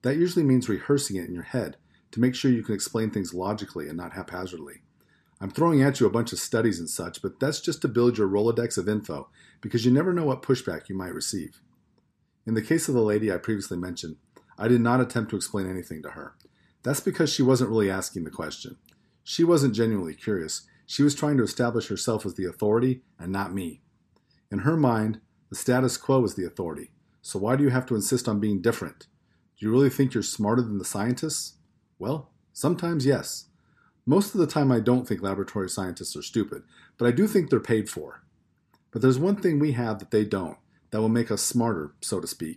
That usually means rehearsing it in your head to make sure you can explain things logically and not haphazardly. I'm throwing at you a bunch of studies and such, but that's just to build your Rolodex of info, because you never know what pushback you might receive. In the case of the lady I previously mentioned, I did not attempt to explain anything to her. That's because she wasn't really asking the question. She wasn't genuinely curious. She was trying to establish herself as the authority and not me. In her mind, the status quo is the authority, so why do you have to insist on being different? Do you really think you're smarter than the scientists? Well, sometimes yes. Most of the time, I don't think laboratory scientists are stupid, but I do think they're paid for. But there's one thing we have that they don't, that will make us smarter, so to